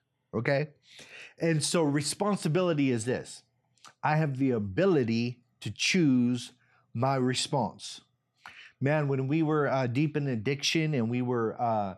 Okay. And so responsibility is this. I have the ability to choose my response. Man, when we were uh, deep in addiction and we were